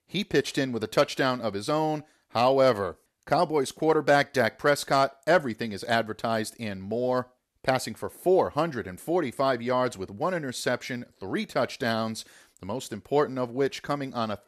He pitched in with a touchdown of his own, however. Cowboys quarterback Dak Prescott, everything is advertised and more. Passing for 445 yards with one interception, three touchdowns. The most important of which coming on a